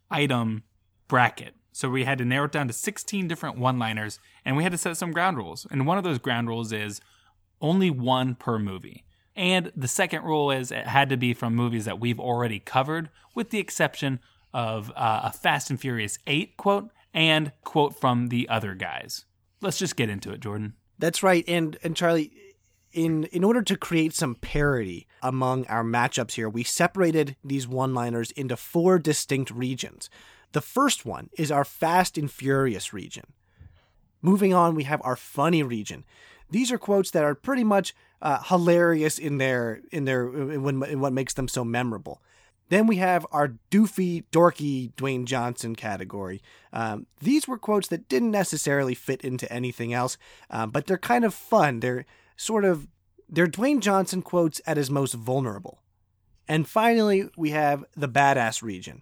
16-item bracket, so we had to narrow it down to 16 different one-liners, and we had to set some ground rules. And one of those ground rules is only one per movie. And the second rule is it had to be from movies that we've already covered, with the exception of uh, a Fast and Furious Eight quote and quote from the other guys. Let's just get into it, Jordan. That's right, and and Charlie. In, in order to create some parity among our matchups here, we separated these one liners into four distinct regions. The first one is our fast and furious region. Moving on, we have our funny region. These are quotes that are pretty much uh, hilarious in, their, in, their, in, in what makes them so memorable. Then we have our doofy, dorky Dwayne Johnson category. Um, these were quotes that didn't necessarily fit into anything else, uh, but they're kind of fun. They're Sort of, they're Dwayne Johnson quotes at his most vulnerable. And finally, we have the badass region.